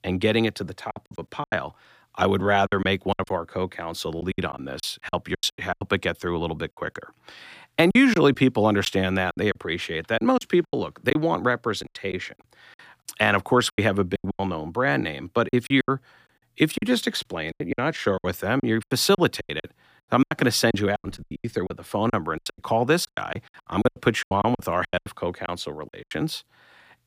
and getting it to the top of a pile, i would rather make one of our co-counsel lead on this help, your, help it get through a little bit quicker and usually people understand that and they appreciate that and most people look they want representation and of course we have a big well-known brand name but if you're if you just explain it you're not sure with them you facilitate it i'm not going to send you out into the ether with a phone number and say call this guy i'm going to put you on with our head of co-counsel relations